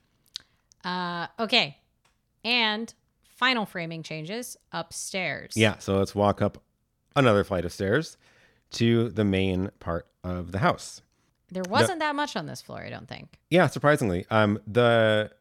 Uh, okay. And final framing changes upstairs. Yeah. So let's walk up another flight of stairs to the main part of the house. There wasn't the- that much on this floor, I don't think. Yeah. Surprisingly, um, the,